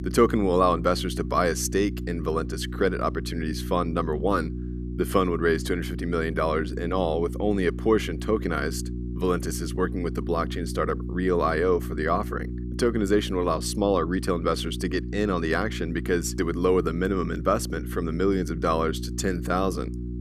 The token will allow investors to buy a stake in Valentis Credit Opportunities Fund number 1. The fund would raise $250 million in all with only a portion tokenized. Valentis is working with the blockchain startup Real IO for the offering. The tokenization will allow smaller retail investors to get in on the action because it would lower the minimum investment from the millions of dollars to 10,000.